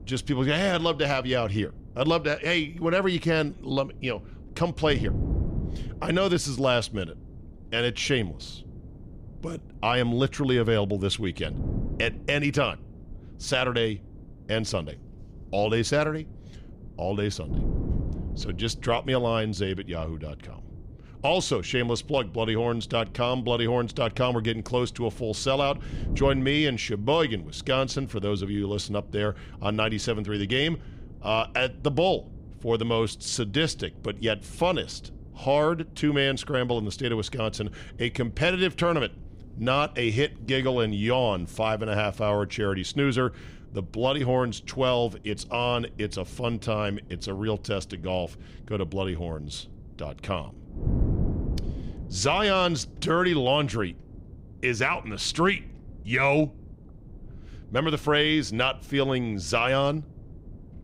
Just people go, "Hey, I'd love to have you out here. I'd love to hey, whenever you can, let me, you know, come play here." I know this is last minute and it's shameless. But I am literally available this weekend at any time. Saturday and Sunday. All day Saturday, all day Sunday. So just drop me a line, zabe at yahoo.com. Also, shameless plug, bloodyhorns.com. Bloodyhorns.com. We're getting close to a full sellout. Join me in Sheboygan, Wisconsin, for those of you who listen up there on 97.3 the game, uh, at the Bull for the most sadistic but yet funnest hard two man scramble in the state of Wisconsin. A competitive tournament, not a hit, giggle, and yawn, five and a half hour charity snoozer. The Bloody Horns 12, it's on. It's a fun time. It's a real test of golf. Go to bloodyhorns.com. Zion's dirty laundry is out in the street, yo. Remember the phrase, not feeling Zion?